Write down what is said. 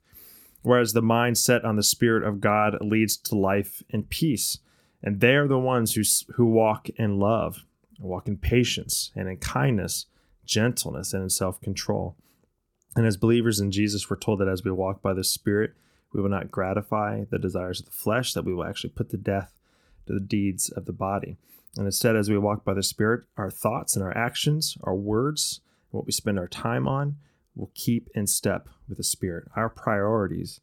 whereas the mind set on the spirit of god leads to life and peace and they are the ones who who walk in love and walk in patience and in kindness gentleness and in self-control and as believers in jesus we're told that as we walk by the spirit we will not gratify the desires of the flesh that we will actually put to death to the deeds of the body and instead as we walk by the spirit our thoughts and our actions our words what we spend our time on will keep in step with the spirit our priorities